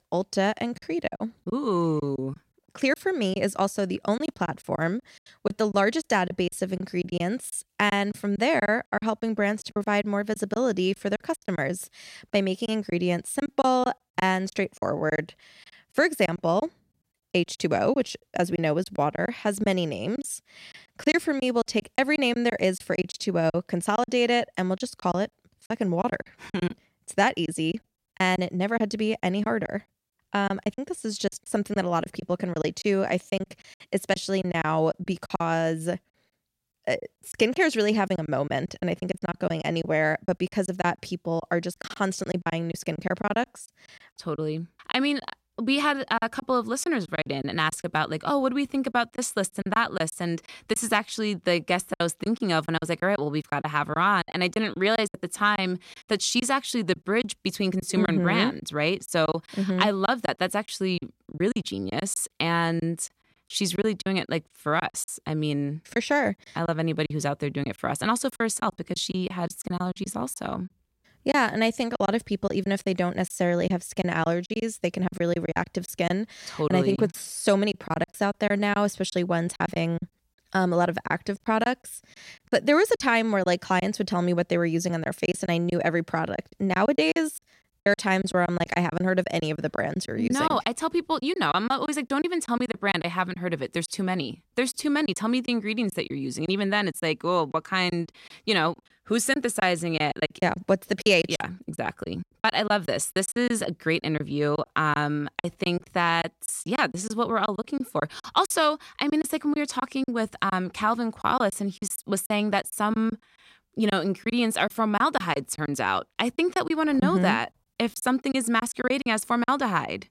Ulta and Credo. Ooh clear for me is also the only platform with the largest database of ingredients and from there are helping brands to provide more visibility for their customers by making ingredients simple and straightforward for example h2o which as we know is water has many names clear for me will take every name there is for h2o consolidate it and we'll just call it fucking water it's that easy and it never had to be any harder um, I think this is just something that a lot of people can relate to. I think, especially now, because uh, skincare is really having a moment and I think it's not going anywhere. But because of that, people are just constantly buying new skincare products. Totally. I mean, we had a couple of listeners write in and ask about like oh what do we think about this list and that list and this is actually the guest that I was thinking of and I was like all right well we've got to have her on and I didn't realize at the time that she's actually the bridge between consumer mm-hmm. and brands right so mm-hmm. i love that that's actually really genius and she's really doing it like for us i mean for sure i love anybody who's out there doing it for us and also for herself because she had skin allergies also yeah and i think a lot of people even if they don't necessarily have skin allergies they can have really reactive skin totally. and i think with so many products out there now especially ones having um, a lot of active products there was a time where like clients would tell me what they were using on their face and i knew every product nowadays there are times where i'm like i haven't heard of any of the brands you're using no i tell people you know i'm always like don't even tell me the brand i haven't heard of it there's too many there's too many tell me the ingredients that you're using and even then it's like oh what kind you know Who's synthesizing it? Like, yeah, what's the pH? Yeah, exactly. But I love this. This is a great interview. Um, I think that, yeah, this is what we're all looking for. Also, I mean, it's like when we were talking with um, Calvin Qualis and he was saying that some, you know, ingredients are formaldehyde, turns out. I think that we want to know mm-hmm. that if something is masquerading as formaldehyde.